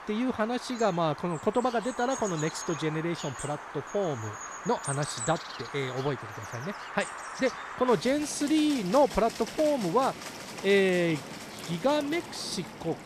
ていう話がまあこの言葉が出たらこのネクストジェネレーションプラットフォームの話だってえ覚えててくださいねはいでこのジェン三のプラットフォームはえーギガメキシコ